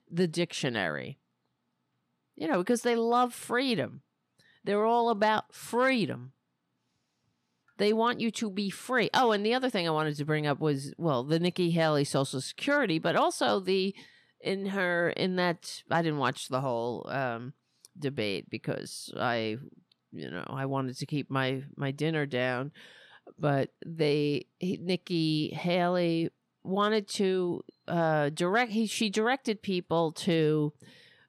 the dictionary you know because they love freedom they're all about freedom they want you to be free oh and the other thing i wanted to bring up was well the nikki haley social security but also the in her in that i didn't watch the whole um, debate because i you know i wanted to keep my my dinner down but they nikki haley wanted to uh direct he she directed people to